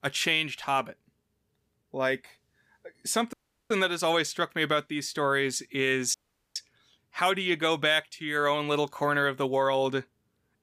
a changed hobbit like something that has always struck me about these stories is how do you go back to your own little corner of the world